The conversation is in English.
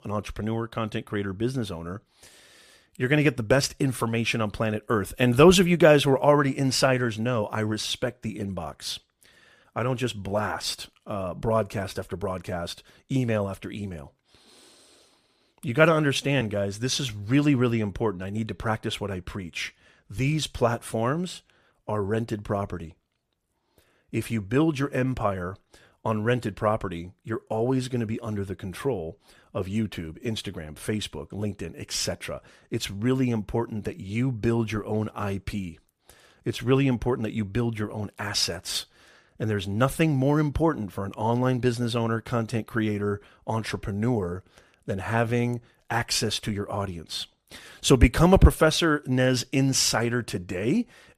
an entrepreneur, content creator, business owner, you're going to get the best information on planet Earth. And those of you guys who are already insiders know I respect the inbox, I don't just blast uh, broadcast after broadcast, email after email. You got to understand guys this is really really important i need to practice what i preach these platforms are rented property if you build your empire on rented property you're always going to be under the control of youtube instagram facebook linkedin etc it's really important that you build your own ip it's really important that you build your own assets and there's nothing more important for an online business owner content creator entrepreneur than having access to your audience. So become a Professor Nez Insider today,